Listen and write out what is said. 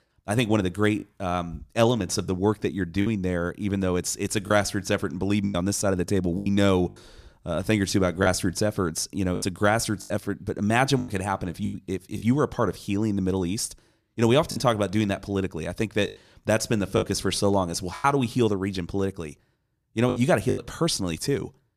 I think, one of the great um, elements of the work that you're doing there, even though it's it's a grassroots effort, and believe me, on this side of the table, we know a thing or two about grassroots efforts. You know, it's a grassroots effort. But imagine what could happen if you if if you were a part of healing the Middle East. You know, we often talk about doing that politically. I think that that's been the focus for so long. Is well, how do we heal the region politically? You know, what you got to heal it personally too.